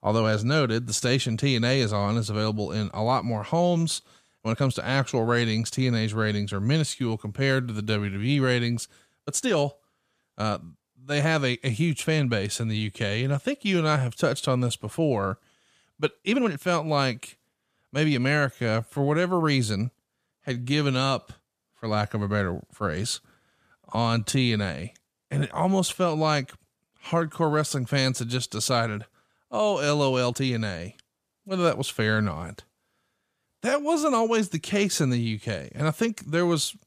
Although, as noted, the station TNA is on is available in a lot more homes. When it comes to actual ratings, TNA's ratings are minuscule compared to the WWE ratings, but still, uh, they have a, a huge fan base in the UK. And I think you and I have touched on this before. But even when it felt like maybe America, for whatever reason, had given up, for lack of a better phrase, on TNA, and it almost felt like hardcore wrestling fans had just decided, oh, LOL TNA, whether that was fair or not. That wasn't always the case in the UK. And I think there was